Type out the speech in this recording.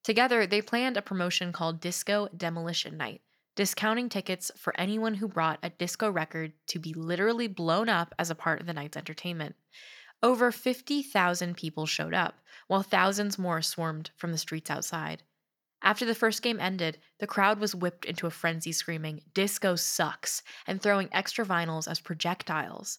Together, they planned a promotion called Disco Demolition Night, discounting tickets for anyone who brought a disco record to be literally blown up as a part of the night's entertainment. Over 50,000 people showed up, while thousands more swarmed from the streets outside. After the first game ended, the crowd was whipped into a frenzy screaming, Disco sucks! and throwing extra vinyls as projectiles.